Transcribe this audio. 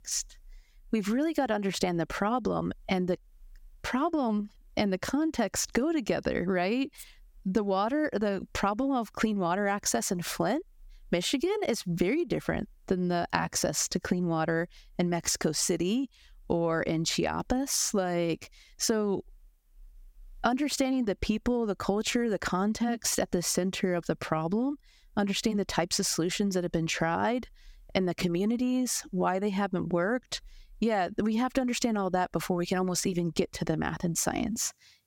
We've really got to understand the problem and the problem and the context go together, right? The water the problem of clean water access in Flint, Michigan, is very different than the access to clean water in Mexico City or in Chiapas. Like so understanding the people, the culture, the context at the center of the problem, understand the types of solutions that have been tried and the communities, why they haven't worked yeah we have to understand all that before we can almost even get to the math and science